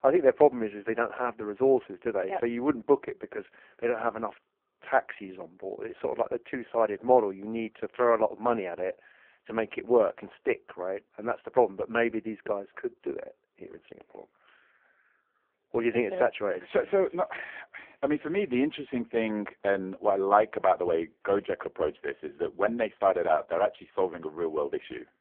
I think their problem is is they don't have the resources, do they? Yep. So you wouldn't book it because they don't have enough taxis on board. It's sort of like the two sided model. You need to throw a lot of money at it to make it work and stick, right? And that's the problem. But maybe these guys could do it here in singapore what do you think it's yeah. saturated so, so not, i mean for me the interesting thing and what i like about the way gojek approached this is that when they started out they're actually solving a real world issue